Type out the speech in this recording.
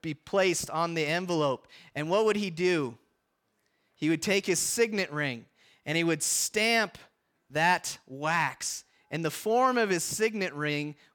Be placed on the envelope. And what would he do? He would take his signet ring and he would stamp that wax. And the form of his signet ring